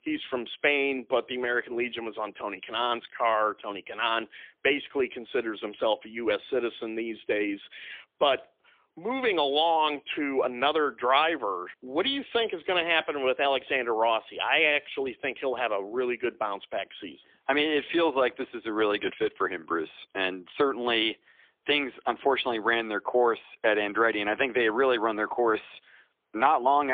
he's from Spain but the American Legion was on Tony Canan's car Tony Canan basically considers himself a US citizen these days but moving along to another driver what do you think is going to happen with Alexander Rossi I actually think he'll have a really good bounce back season I mean it feels like this is a really good fit for him Bruce and certainly Things unfortunately ran their course at Andretti. And I think they really run their course not long